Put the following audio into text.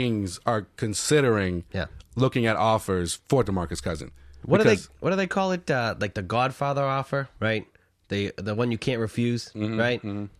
are considering yeah, looking at offers for DeMarcus Cousins. What do they what do they call it uh, like the Godfather offer, right? The, the one you can't refuse mm-hmm, right mm-hmm.